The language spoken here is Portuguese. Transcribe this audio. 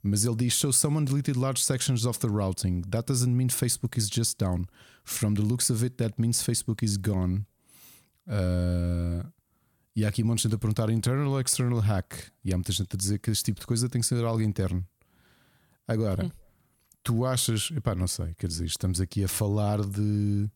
Mas ele diz: Show someone deleted large sections of the routing. That doesn't mean Facebook is just down. From the looks of it, that means Facebook is gone. Uh, e há aqui um monte de gente a perguntar: internal ou external hack? E há muita gente a dizer que este tipo de coisa tem que ser alguém interno. Agora. Okay. Tu achas, epá, não sei, quer dizer, estamos aqui a falar de.